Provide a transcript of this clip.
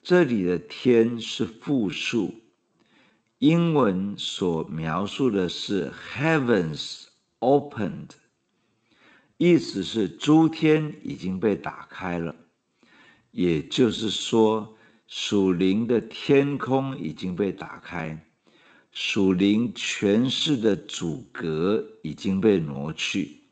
这里的天是复数，英文所描述的是 heavens opened。意思是诸天已经被打开了，也就是说属灵的天空已经被打开，属灵权势的阻隔已经被挪去